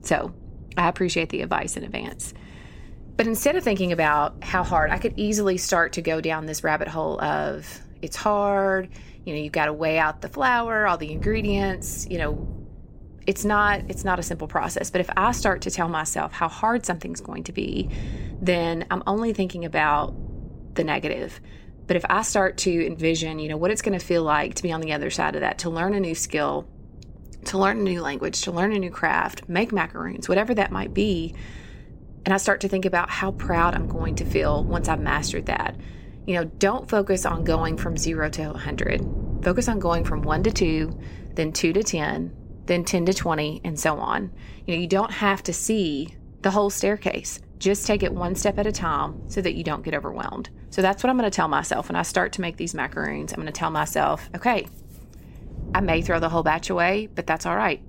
so i appreciate the advice in advance but instead of thinking about how hard i could easily start to go down this rabbit hole of it's hard you know you've got to weigh out the flour all the ingredients you know it's not it's not a simple process but if i start to tell myself how hard something's going to be then i'm only thinking about the negative but if i start to envision you know what it's going to feel like to be on the other side of that to learn a new skill to learn a new language to learn a new craft make macaroons whatever that might be and i start to think about how proud i'm going to feel once i've mastered that you know don't focus on going from zero to a hundred focus on going from one to two then two to ten then ten to twenty and so on you know you don't have to see the whole staircase just take it one step at a time so that you don't get overwhelmed so that's what i'm going to tell myself when i start to make these macaroons i'm going to tell myself okay I may throw the whole batch away, but that's all right.